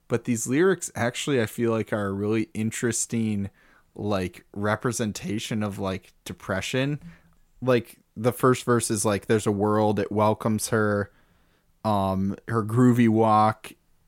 but these lyrics actually I feel like are a really interesting like representation of like depression. Mm-hmm. Like the first verse is like, there's a world it welcomes her, um, her groovy walk,